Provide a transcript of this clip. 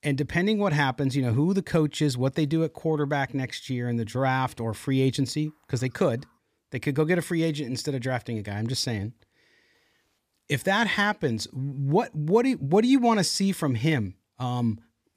And depending what happens, you know, who the coach is, what they do at quarterback next year in the draft or free agency, because they could. They could go get a free agent instead of drafting a guy. I'm just saying. If that happens, what, what do you, you want to see from him um,